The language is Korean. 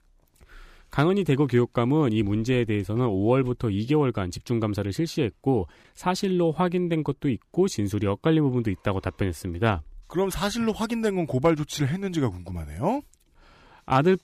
강원이 대구 교육감은 이 문제에 대해서는 5월부터 2개월간 집중 감사를 실시했고 사실로 확인된 것도 있고 진술이 엇갈린 부분도 있다고 답변했습니다. 그럼 사실로 확인된 건 고발 조치를 했는지가 궁금하네요.